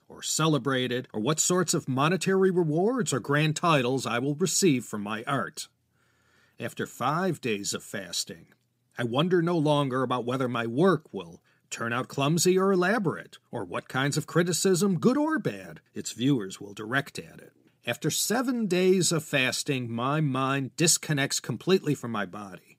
or celebrated, or what sorts of monetary rewards or grand titles I will receive for my art. After 5 days of fasting, I wonder no longer about whether my work will turn out clumsy or elaborate, or what kinds of criticism, good or bad, its viewers will direct at it. After seven days of fasting, my mind disconnects completely from my body.